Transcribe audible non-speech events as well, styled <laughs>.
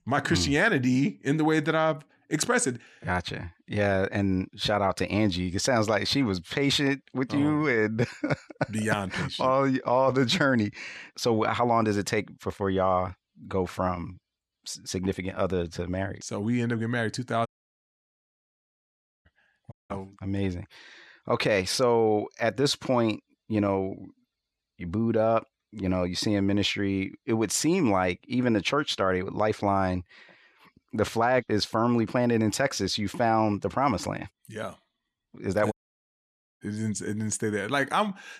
my Christianity in the way that I've expressed it. Gotcha. Yeah, and shout out to Angie. It sounds like she was patient with uh, you and <laughs> beyond all, all the journey. So, how long does it take for y'all go from significant other to married? So we end up getting married two thousand Wow, so amazing. Okay, so at this point, you know, you boot up you know you see a ministry it would seem like even the church started with lifeline the flag is firmly planted in texas you found the promised land yeah is that, that what it didn't, it didn't stay there like i'm